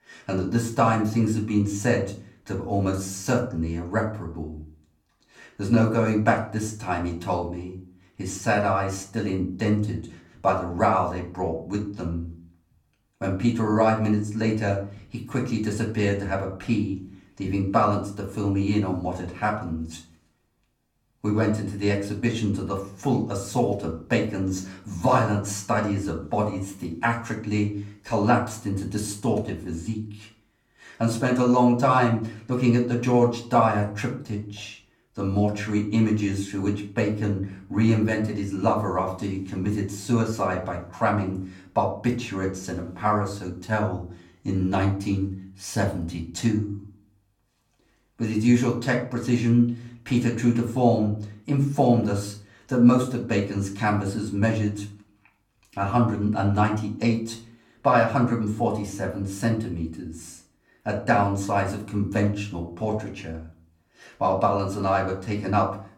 and that this time things had been said. Of almost certainly irreparable. There's no going back this time, he told me, his sad eyes still indented by the row they brought with them. When Peter arrived minutes later, he quickly disappeared to have a pee, leaving balance to fill me in on what had happened. We went into the exhibition to the full assault of Bacon's violent studies of bodies theatrically collapsed into distorted physique. And spent a long time looking at the George Dyer triptych, the mortuary images through which Bacon reinvented his lover after he committed suicide by cramming barbiturates in a Paris hotel in 1972. With his usual tech precision, Peter True to Form informed us that most of Bacon's canvases measured 198 by 147 centimeters. A downsize of conventional portraiture, while Balance and I were taken up